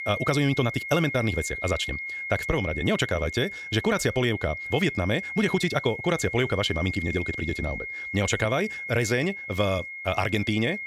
a ukazujem mi to na tých elementárnych veciach a začnem. Tak v prvom rade, neočakávajte, že kurácia polievka vo Vietname bude chutiť ako kurácia polievka vašej maminky v nedelu, keď prídete na obed. Neočakávaj rezeň v Argentíne,